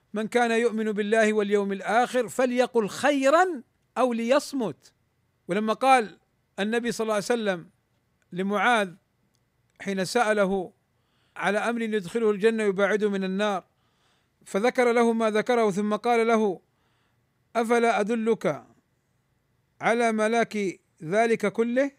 من كان يؤمن بالله واليوم الاخر فليقل خيرا او ليصمت ولما قال النبي صلى الله عليه وسلم لمعاذ حين سأله على امر يدخله الجنه يباعده من النار فذكر له ما ذكره ثم قال له افلا ادلك على ملاك ذلك كله